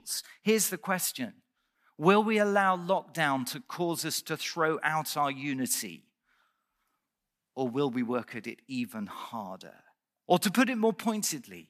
here's the question. Will we allow lockdown to cause us to throw out our unity? Or will we work at it even harder? Or to put it more pointedly,